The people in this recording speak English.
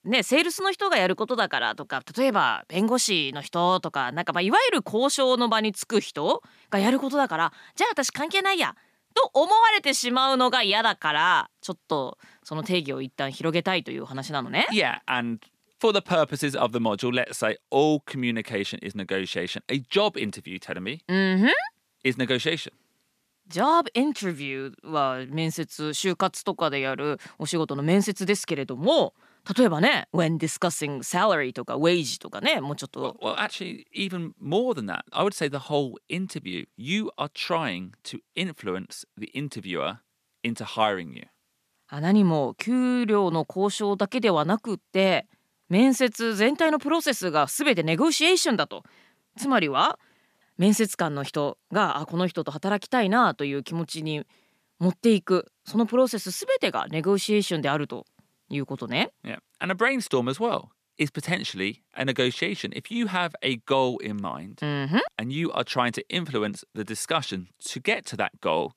てねセールスの人がやることだからとか例えば弁護士の人とか,なんかまあいわゆる交渉の場につく人がやることだからじゃあ私関係ないやと思われてしまうのが嫌だから、ちょっとその定義を一旦広げたいという話なのね。いや、and for the purposes of the module, let's say all communication is negotiation. A job interview, Teremy, is negotiation. ジャブインタビューは面接就活とかでやるお仕事の面接ですけれども例えばね、When discussing salary とか wage とかね、もうちょっと。a あ、アチェイヴン・モーダンダ。アウトサイヴォール・インタビュー。You are trying to influence the interviewer into hiring you。何も給料の交渉だけではなくて面接全体のプロセスが全てネゴシエーションだと。つまりは面接官の人があこの人と働きたいなという気持ちに持っていくそのプロセス全てがネゴシエーションであるということね。いや、And a brainstorm as well is potentially a negotiation.If you have a goal in mind and you are trying to influence the discussion to get to that goal,